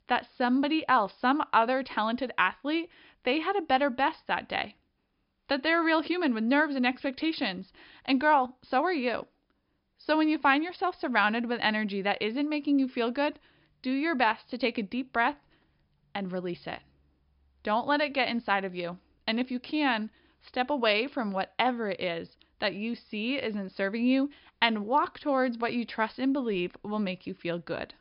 That somebody else, some other talented athlete, they had a better best that day. That they're a real human with nerves and expectations. And girl, so are you. So, when you find yourself surrounded with energy that isn't making you feel good, do your best to take a deep breath and release it. Don't let it get inside of you. And if you can, step away from whatever it is that you see isn't serving you and walk towards what you trust and believe will make you feel good.